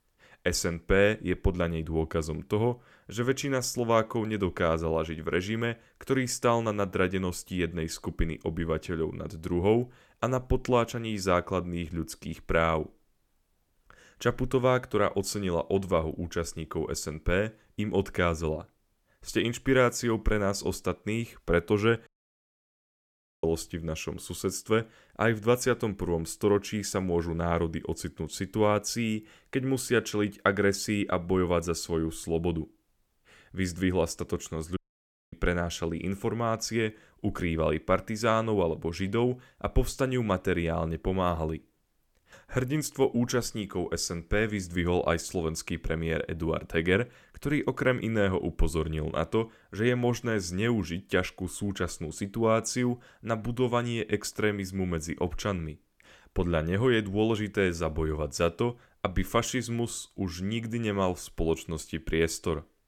SNP je podľa nej dôkazom toho, že väčšina Slovákov nedokázala žiť v režime, ktorý stal na nadradenosti jednej skupiny obyvateľov nad druhou a na potláčaní základných ľudských práv. Čaputová, ktorá ocenila odvahu účastníkov SNP, im odkázala – ste inšpiráciou pre nás ostatných, pretože, udalosti v našom susedstve, aj v 21. storočí sa môžu národy ocitnúť v situácii, keď musia čeliť agresii a bojovať za svoju slobodu. Vyzdvihla statočnosť ľudí, prenášali informácie, ukrývali partizánov alebo židov a povstaniu materiálne pomáhali. Hrdinstvo účastníkov SNP vyzdvihol aj slovenský premiér Eduard Heger, ktorý okrem iného upozornil na to, že je možné zneužiť ťažkú súčasnú situáciu na budovanie extrémizmu medzi občanmi. Podľa neho je dôležité zabojovať za to, aby fašizmus už nikdy nemal v spoločnosti priestor.